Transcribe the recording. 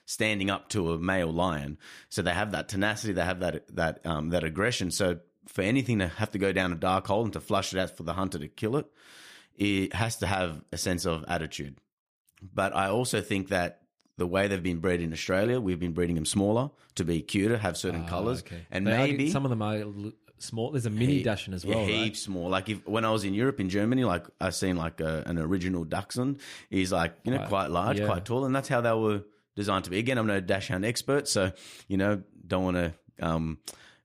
standing up to a male lion. So they have that tenacity, they have that, that, um, that aggression. So for anything to have to go down a dark hole and to flush it out for the hunter to kill it, it has to have a sense of attitude, but I also think that the way they've been bred in Australia, we've been breeding them smaller to be cuter, have certain uh, colours, okay. and they maybe are, some of them are small. There's a mini a, Dachshund as well. Yeah, right? Heaps small. Like if, when I was in Europe in Germany, like I seen like a, an original dachshund is like you know right. quite large, yeah. quite tall, and that's how they were designed to be. Again, I'm no Dachshund expert, so you know don't want to um,